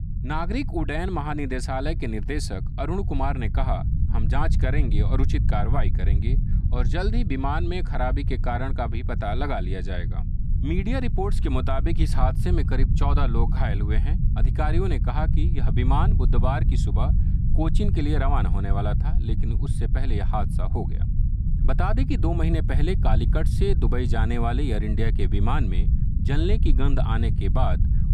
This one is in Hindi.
नागरिक उड्डयन महानिदेशालय के निर्देशक अरुण कुमार ने कहा हम जांच करेंगे और उचित कार्रवाई करेंगे और जल्द ही विमान में खराबी के कारण का भी पता लगा लिया जाएगा मीडिया रिपोर्ट्स के मुताबिक इस हादसे में करीब चौदह लोग घायल हुए हैं अधिकारियों ने कहा कि यह विमान बुधवार की सुबह कोचिंग के लिए रवाना होने वाला था लेकिन उससे पहले यह हादसा हो गया बता दें कि दो महीने पहले कालीकट से दुबई जाने वाले एयर इंडिया के विमान में जलने की गंध आने के बाद